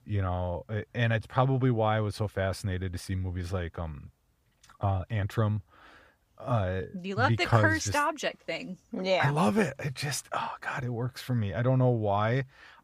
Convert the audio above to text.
you know and it's probably why i was so fascinated to see movies like um uh antrim uh you love the cursed just, object thing yeah i love it it just oh god it works for me i don't know why